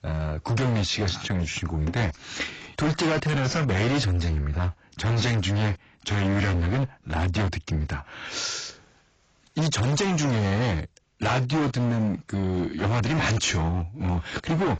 어, 구경민 씨가 신청해 주신 곡인데 둘째가 태어나서 메일이 전쟁입니다. 전쟁 중에 저의 유일한 낙은 라디오 듣기입니다. 이 전쟁 중에 라디오 듣는 그 영화들이 많죠. 어, 그리고